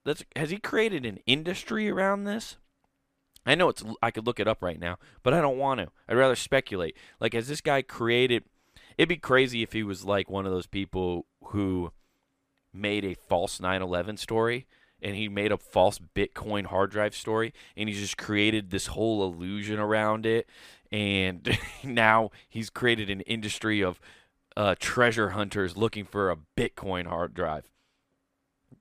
that's. Has he created an industry around this? i know it's i could look it up right now but i don't want to i'd rather speculate like as this guy created it'd be crazy if he was like one of those people who made a false 9-11 story and he made a false bitcoin hard drive story and he just created this whole illusion around it and now he's created an industry of uh, treasure hunters looking for a bitcoin hard drive